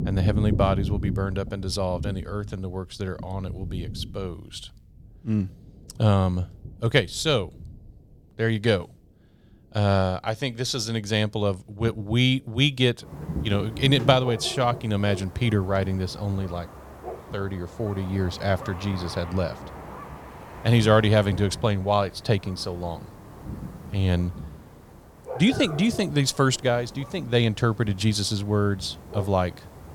and the heavenly bodies will be burned up and dissolved and the earth and the works that are on it will be exposed mm. um okay so there you go uh i think this is an example of what we, we we get you know and it, by the way it's shocking to imagine peter writing this only like 30 or 40 years after jesus had left and he's already having to explain why it's taking so long and do you think do you think these first guys do you think they interpreted jesus' words of like